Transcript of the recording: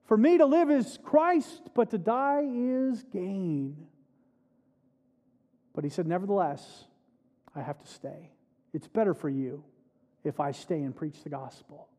For me to live is Christ, but to die is gain. But he said, "Nevertheless, I have to stay. It's better for you if I stay and preach the gospel."